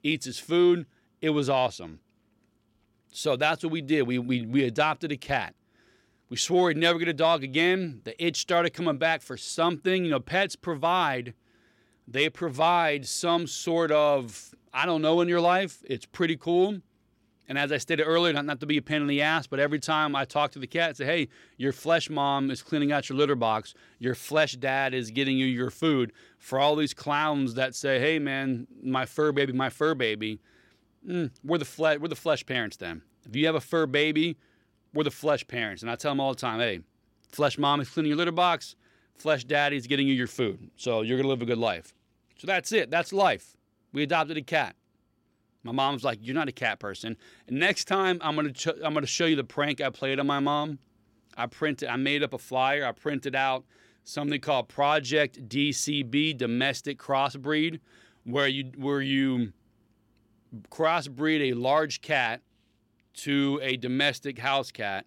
eats his food it was awesome so that's what we did we, we we adopted a cat we swore we'd never get a dog again the itch started coming back for something you know pets provide they provide some sort of i don't know in your life it's pretty cool and as I stated earlier, not to be a pain in the ass, but every time I talk to the cat, and say, hey, your flesh mom is cleaning out your litter box. Your flesh dad is getting you your food. For all these clowns that say, hey, man, my fur baby, my fur baby, mm, we're, the fle- we're the flesh parents then. If you have a fur baby, we're the flesh parents. And I tell them all the time, hey, flesh mom is cleaning your litter box. Flesh daddy is getting you your food. So you're going to live a good life. So that's it. That's life. We adopted a cat. My mom's like, "You're not a cat person." And next time I'm going to ch- I'm going to show you the prank I played on my mom. I printed I made up a flyer, I printed out something called Project DCB Domestic Crossbreed where you where you crossbreed a large cat to a domestic house cat